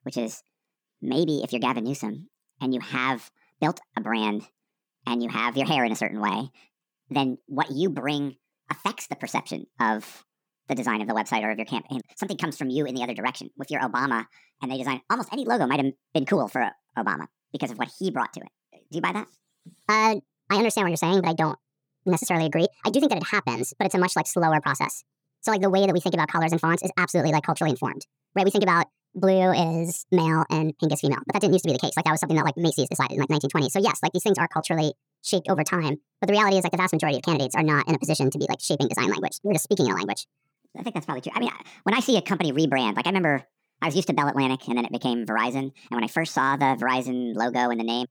which is maybe if you're gavin newsom and you have built a brand and you have your hair in a certain way then what you bring affects the perception of the design of the website or of your campaign something comes from you in the other direction with your obama and they design almost any logo might have been cool for obama because of what he brought to it do you buy that uh i understand what you're saying but i don't necessarily agree i do think that it happens but it's a much like slower process so like the way that we think about colors and fonts is absolutely like culturally informed right we think about blue is male and pink is female but that didn't used to be the case like that was something that like macy's decided in like the 1920s so yes like these things are culturally shaped over time but the reality is like the vast majority of candidates are not in a position to be like shaping design language they're just speaking in a language I think that's probably true. I mean, when I see a company rebrand, like I remember I was used to Bell Atlantic and then it became Verizon. And when I first saw the Verizon logo and the name,